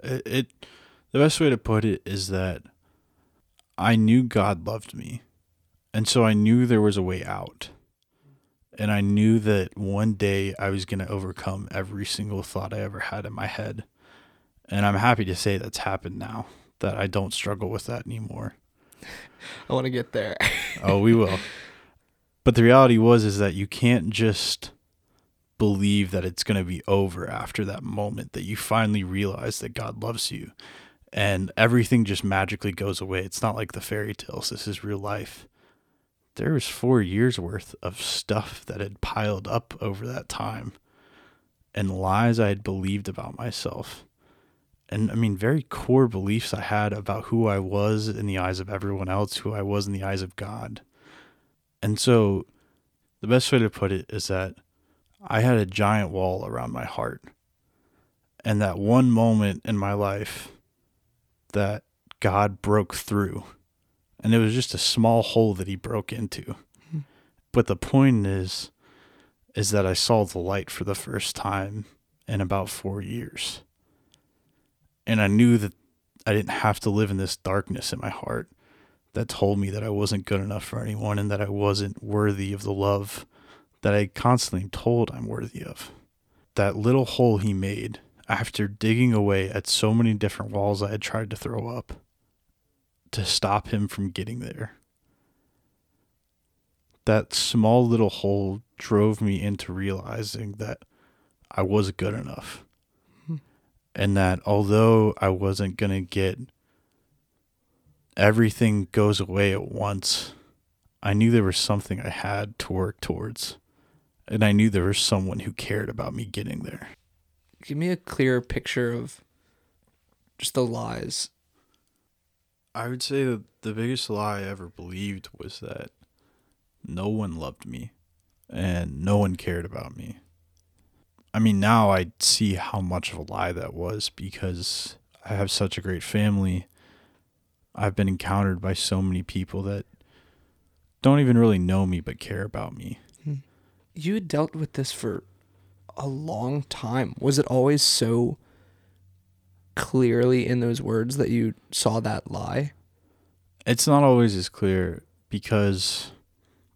It, it the best way to put it is that I knew God loved me and so I knew there was a way out. And I knew that one day I was going to overcome every single thought I ever had in my head. And I'm happy to say that's happened now that I don't struggle with that anymore i want to get there oh we will but the reality was is that you can't just believe that it's going to be over after that moment that you finally realize that god loves you and everything just magically goes away it's not like the fairy tales this is real life there was four years worth of stuff that had piled up over that time and lies i had believed about myself and I mean, very core beliefs I had about who I was in the eyes of everyone else, who I was in the eyes of God. And so, the best way to put it is that I had a giant wall around my heart. And that one moment in my life that God broke through, and it was just a small hole that he broke into. Mm-hmm. But the point is, is that I saw the light for the first time in about four years. And I knew that I didn't have to live in this darkness in my heart that told me that I wasn't good enough for anyone and that I wasn't worthy of the love that I constantly told I'm worthy of. That little hole he made after digging away at so many different walls I had tried to throw up to stop him from getting there. That small little hole drove me into realizing that I was good enough and that although i wasn't going to get everything goes away at once i knew there was something i had to work towards and i knew there was someone who cared about me getting there give me a clear picture of just the lies i would say that the biggest lie i ever believed was that no one loved me and no one cared about me I mean, now I see how much of a lie that was because I have such a great family. I've been encountered by so many people that don't even really know me but care about me. You had dealt with this for a long time. Was it always so clearly in those words that you saw that lie? It's not always as clear because,